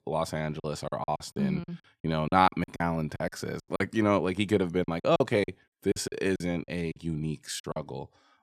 Los Angeles or Austin, mm-hmm. you know, not McAllen, Texas, like, you know, like, he could have been like, oh, okay, this isn't a unique struggle.